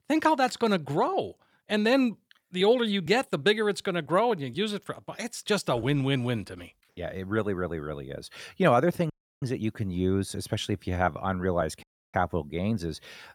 Think how that's gonna grow and then The older you get, the bigger it's going to grow, and you use it for. It's just a win-win-win to me. Yeah, it really, really, really is. You know, other things that you can use, especially if you have unrealized capital gains, is